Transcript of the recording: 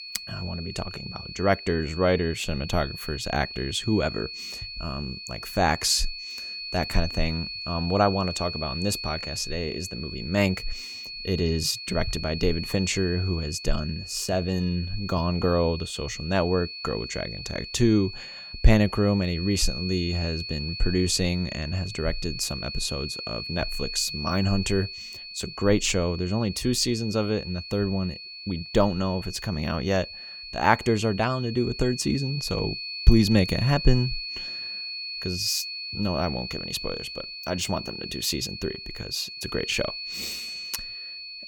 I want to be talking about directors, writers, cinematographers, actors, whoever, um, like facts, that kind of thing. Um, what I want to talk about in this podcast today is the movie Mank. It is directed by David Fincher, who has done seven Gone Girl, The Social Network, Girl with Dragon Tag 2. Panic Room and he recently has been producing and has directed some episodes of Netflix Mindhunter. It's a great show. There's only two seasons of it and the third one we don't know if it's coming out yet. The actors are down to do a third season, so please make it happen. Cuz no, I won't give any spoilers, but I just want them to do season 3 because it's a great show.